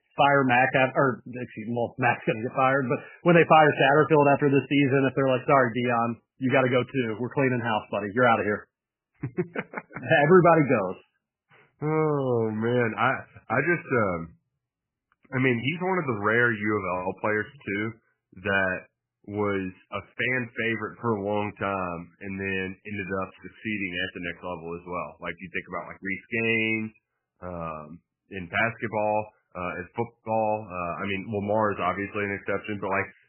fire Mac or excuse, well, Mac's gonna get fired, but when they fire Satterfield after this season, if they're like, "Sorry, Deion, you got to go too. We're cleaning house, buddy. You're out of here." Everybody goes. Oh man, I I just um I mean he's one of the rare U of L players too that was a fan favorite for a long time and then ended up succeeding at the next level as well. Like you think about like Reese Gaines, um, in basketball, uh in football, uh I mean Lamar is obviously an exception, but like